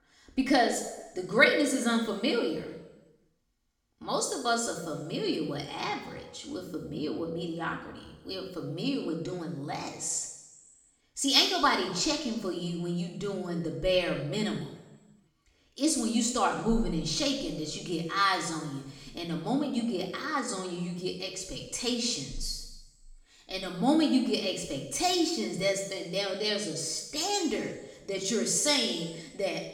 because the greatness is unfamiliar. Most of us are familiar with average, we're familiar with mediocrity, we're familiar with doing less. See, ain't nobody checking for you when you're doing the bare minimum. It's when you start moving and shaking that you get eyes on you. And the moment you get eyes on you, you get expectations. And the moment you get expectations, that's then there's a standard that you're saying that